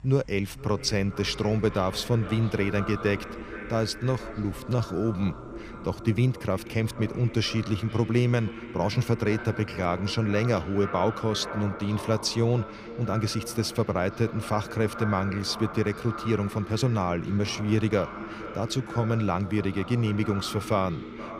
nur 11% Prozent des Strombedarfs von Windrädern gedeckt. Da ist noch Luft nach oben. Doch die Windkraft kämpft mit unterschiedlichen Problemen, Branchenvertreter beklagen schon länger hohe Baukosten und die Inflation, und angesichts des verbreiteten Fachkräftemangels wird die Rekrutierung von Personal immer schwieriger. Dazu kommen langwierige Genehmigungsverfahren.